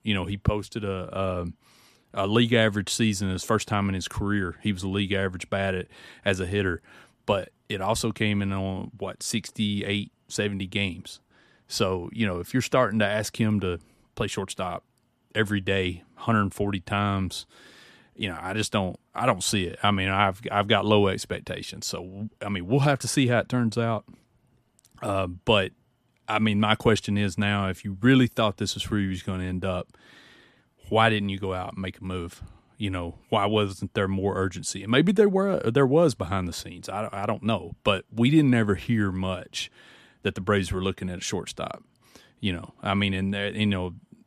you know, he posted a, a, a league average season his first time in his career. He was a league average bat at, as a hitter, but it also came in on what, 68, 70 games. So, you know, if you're starting to ask him to play shortstop, every day 140 times you know i just don't i don't see it i mean i've i've got low expectations so i mean we'll have to see how it turns out uh but i mean my question is now if you really thought this was where he was going to end up why didn't you go out and make a move you know why wasn't there more urgency and maybe there were there was behind the scenes i, I don't know but we didn't ever hear much that the braves were looking at a shortstop you know i mean and, and you know